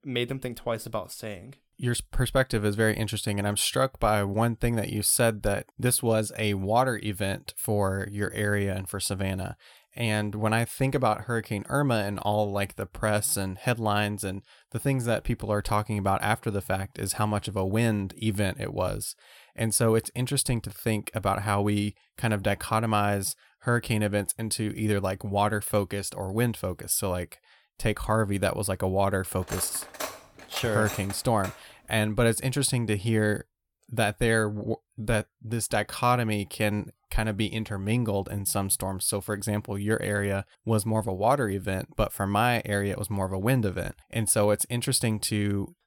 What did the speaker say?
made them think twice about staying your perspective is very interesting and I'm struck by one thing that you said that this was a water event for your area and for Savannah. And when I think about Hurricane Irma and all like the press and headlines and the things that people are talking about after the fact is how much of a wind event it was. And so it's interesting to think about how we kind of dichotomize hurricane events into either like water focused or wind focused. So like take Harvey that was like a water focused Sure. hurricane storm and but it's interesting to hear that there w- that this dichotomy can kind of be intermingled in some storms so for example your area was more of a water event but for my area it was more of a wind event and so it's interesting to